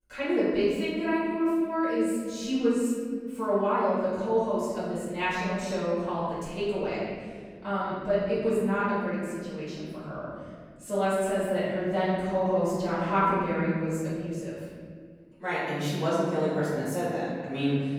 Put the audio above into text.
kind of the big thing that I knew her for is she was for a while the co host of this national show called The Takeaway. Um, but it was not a great situation for her. Celeste says that her then co host, John Hockenberry, was abusive. Right. And she wasn't the only person that said that. I mean,